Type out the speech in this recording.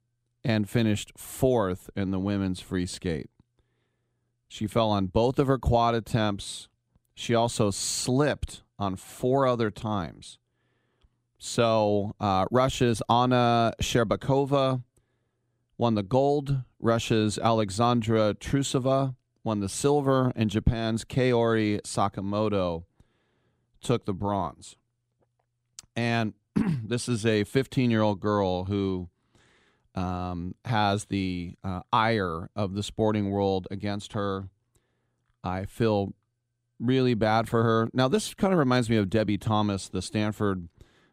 and finished fourth in the women's free skate. She fell on both of her quad attempts. She also slipped on four other times. So uh, Russia's Anna Sherbakova won the gold. Russia's Alexandra Trusova won the silver, and Japan's Kaori Sakamoto. Took the bronze. And this is a 15 year old girl who um, has the uh, ire of the sporting world against her. I feel really bad for her. Now, this kind of reminds me of Debbie Thomas, the Stanford